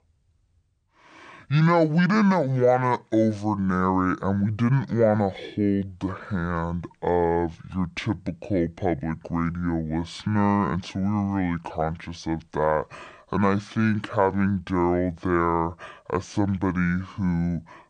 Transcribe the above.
You know, we didn't want to over narrate and we didn't want to hold the hand of your typical public radio listener. And so we were really conscious of that. And I think having Daryl there as somebody who